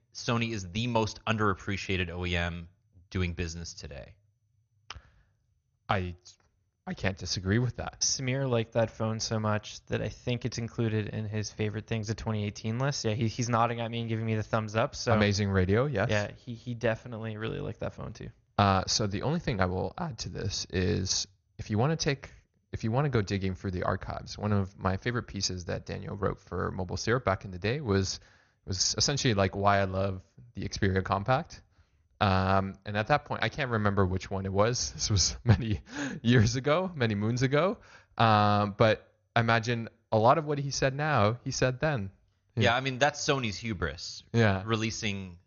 Sony is the most underappreciated OEM doing business today. I, I can't disagree with that. Samir liked that phone so much that I think it's included in his favorite things of 2018 list. Yeah, he, he's nodding at me and giving me the thumbs up. So amazing radio, yes. Yeah, he he definitely really liked that phone too. Uh, so the only thing I will add to this is if you want to take. If you want to go digging for the archives, one of my favorite pieces that Daniel wrote for Mobile Syrup back in the day was was essentially like why I love the Xperia Compact. Um, and at that point, I can't remember which one it was. This was many years ago, many moons ago. Um, but I imagine a lot of what he said now, he said then. Yeah, I mean, that's Sony's hubris. Yeah. Re- releasing